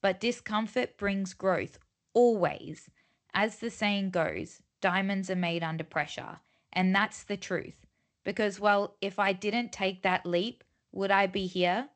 But discomfort brings growth, always. As the saying goes, diamonds are made under pressure, and that's the truth. Because, well, if I didn't take that leap, would I be here